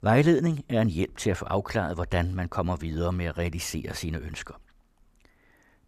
Vejledning er en hjælp til at få afklaret, hvordan man kommer videre med at realisere sine ønsker.